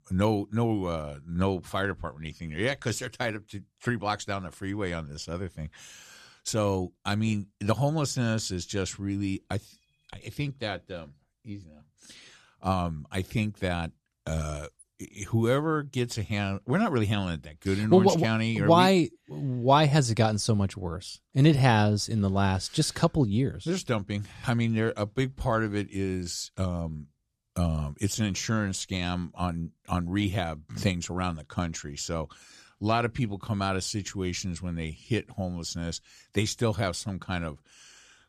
no no uh, no fire department anything there yet cuz they're tied up to three blocks down the freeway on this other thing. So I mean, the homelessness is just really I th- I think that um easy now. Um I think that uh Whoever gets a hand, we're not really handling it that good in well, Orange wh- wh- County. Or why? We, why has it gotten so much worse? And it has in the last just couple years. There's dumping. I mean, A big part of it is, um, um, it's an insurance scam on, on rehab things around the country. So, a lot of people come out of situations when they hit homelessness. They still have some kind of